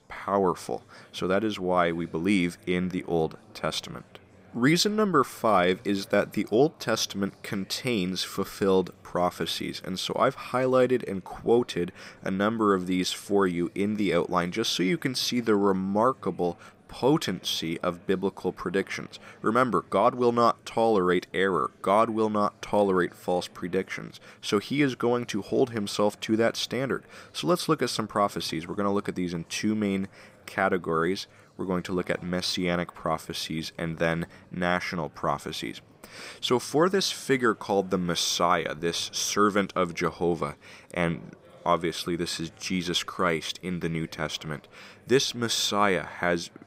powerful. So that is why we believe in the Old Testament. Reason number five is that the Old Testament contains fulfilled prophecies. And so I've highlighted and quoted a number of these for you in the outline just so you can see the remarkable potency of biblical predictions. Remember, God will not tolerate error. God will not tolerate false predictions. So he is going to hold himself to that standard. So let's look at some prophecies. We're going to look at these in two main categories. We're going to look at messianic prophecies and then national prophecies. So, for this figure called the Messiah, this servant of Jehovah, and obviously this is Jesus Christ in the New Testament, this Messiah has